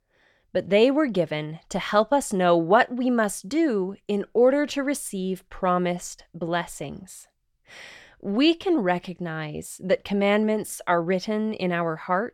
but they were given to help us know what we must do in order to receive promised blessings. We can recognize that commandments are written in our